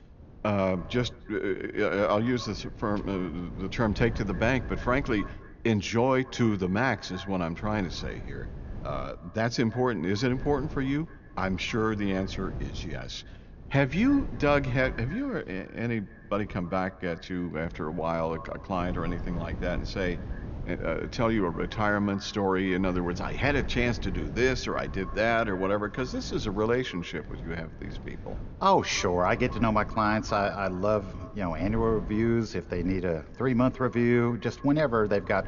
Uh, just, uh, I'll use this for, uh, the term take to the bank, but frankly, enjoy to the max is what I'm trying to say here. Uh, that's important. Is it important for you? I'm sure the answer is yes. Have you, Doug, have, have you or anybody come back to, after a while, a client or anything like that and say, uh, tell you a retirement story. In other words, I had a chance to do this, or I did that, or whatever, because this is a relationship with you have with these people. Oh, sure, I get to know my clients. I, I love you know annual reviews. If they need a three month review, just whenever they've got